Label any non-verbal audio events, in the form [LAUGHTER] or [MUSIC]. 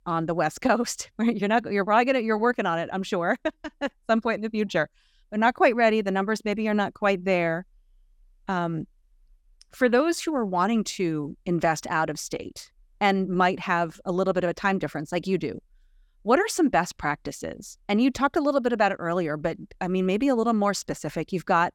on the West Coast. Right? You're not you're probably going you're working on it, I'm sure, [LAUGHS] some point in the future. We're not quite ready. The numbers maybe are not quite there. Um for those who are wanting to invest out of state and might have a little bit of a time difference, like you do, what are some best practices? And you talked a little bit about it earlier, but I mean, maybe a little more specific. You've got